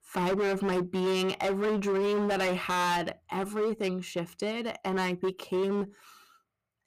fiber of my being, every dream that I had, everything shifted. And I became